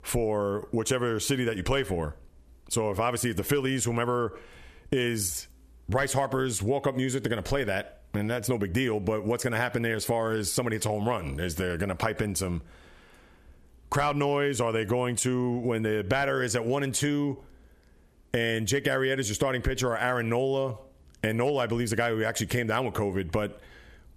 for whichever city that you play for. So if obviously if the Phillies, whomever is Bryce Harper's walk up music, they're gonna play that. And that's no big deal. But what's gonna happen there as far as somebody hits home run? Is they're gonna pipe in some crowd noise? Are they going to when the batter is at one and two and Jake Arrieta's is your starting pitcher or Aaron Nola? And Noel, I believe, is the guy who actually came down with COVID. But